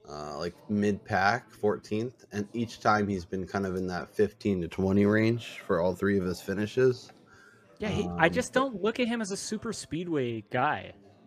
like mid pack, fourteenth. And each time he's been kind of in that fifteen to twenty range for all three of his finishes. Yeah, he, um, I just don't look at him as a super speedway guy.